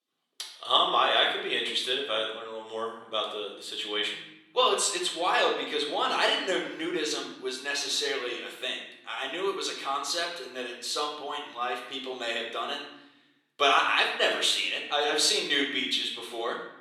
Um, I I could be interested if I learn a little more about the the situation. Well, it's it's wild because one, I didn't know nudism was necessarily a thing. I knew it was a concept, and that at some point in life people may have done it, but I, I've never seen it. I, I've seen nude beaches before,